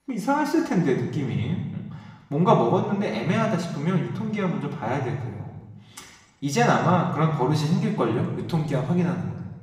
이상했을 텐데 느낌이. 뭔가 먹었는데 애매하다 싶으면 유통기한 먼저 봐야 되고요 이젠 아마 그런 버릇이 생길걸요. 유통기한 확인하는 거.